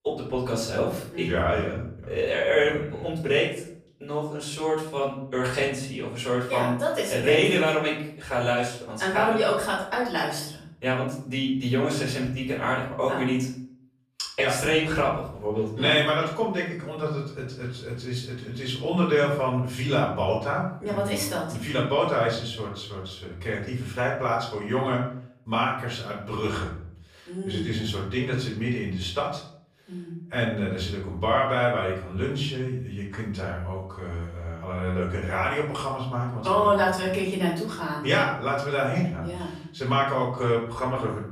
op de podcast zelf. Ja, ik, ja, ja, ja. Er, er uh, ontbreekt uh, nog een soort van urgentie, of een soort ja, van reden waarom ik ga luisteren. En waarom je ook gaat uitluisteren. Ja, want die jongens zijn sympathiek en aardig, maar ook weer niet. Extreem ja. grappig bijvoorbeeld. Nee, maar dat komt denk ik omdat het, het, het, het, is, het, het is onderdeel van Villa Bota. Ja, wat is dat? En Villa Bota is een soort, soort creatieve vrijplaats voor jonge makers uit Brugge. Mm. Dus het is een soort ding dat zit midden in de stad. Hmm. En uh, er zit ook een bar bij waar je kan lunchen. Je kunt daar ook uh, allerlei leuke radioprogramma's maken. Want ze oh, laten ook... we een keertje naartoe gaan. Ja, laten we daarheen gaan. Yeah. Ze maken ook uh, programma's over